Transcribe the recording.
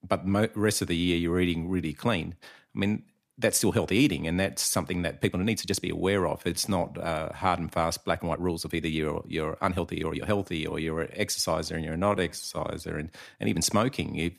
but the mo- rest of the year, you're eating really clean. I mean, that's still healthy eating and that's something that people need to just be aware of it's not uh, hard and fast black and white rules of either you're, you're unhealthy or you're healthy or you're an exerciser and you're a not exerciser and, and even smoking if